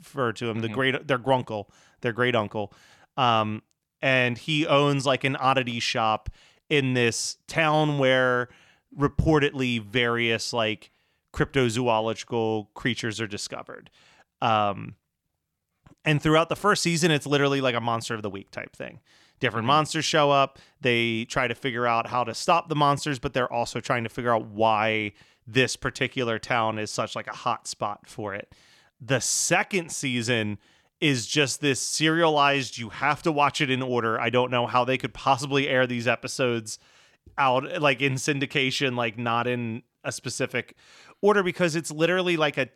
to him mm-hmm. the great- their grunkle their great-uncle um and he owns like an oddity shop in this town where reportedly various like Cryptozoological creatures are discovered, um, and throughout the first season, it's literally like a monster of the week type thing. Different mm-hmm. monsters show up. They try to figure out how to stop the monsters, but they're also trying to figure out why this particular town is such like a hot spot for it. The second season is just this serialized. You have to watch it in order. I don't know how they could possibly air these episodes out like in syndication, like not in a specific order because it's literally like a